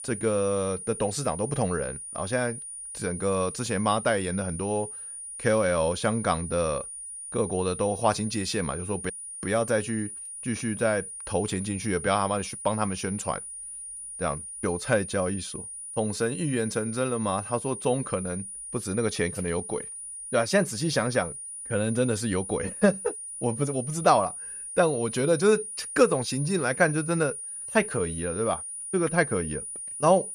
这个的董事长都不同人，然后现在整个之前妈代言的很多 KOL、香港的、各国的都划清界限嘛，就说不不要再去继续再投钱进去也，也不要他妈去帮他们宣传，这样韭菜交易所，统神预言成真了吗？他说中可能不止那个钱，可能有鬼，对吧？现在仔细想想，可能真的是有鬼，我不我不知道啦，但我觉得就是各种行径来看，就真的太可疑了，对吧？这个太可疑了。然后